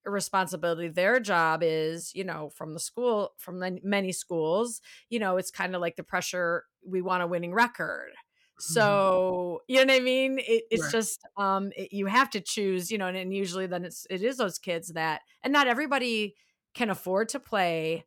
Responsibility, their job is, you know, from the school, from the many schools, you know, it's kind of like the pressure. We want a winning record, so mm-hmm. you know what I mean. It, it's right. just um it, you have to choose, you know, and, and usually then it's it is those kids that, and not everybody can afford to play